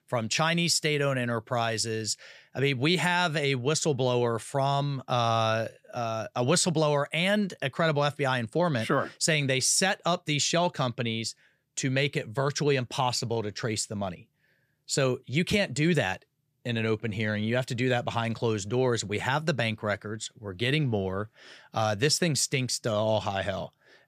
from Chinese state owned enterprises. I mean, we have a whistleblower from uh, uh, a whistleblower and a credible FBI informant sure. saying they set up these shell companies to make it virtually impossible to trace the money. So you can't do that in an open hearing. You have to do that behind closed doors. We have the bank records, we're getting more. Uh, this thing stinks to all high hell.